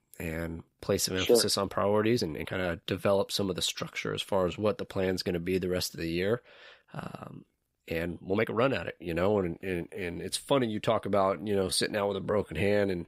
and place some emphasis sure. on priorities and and kind of develop some of the structure as far as what the plan is going to be the rest of the year. Um, and we'll make a run at it, you know. And, and and it's funny you talk about you know sitting out with a broken hand and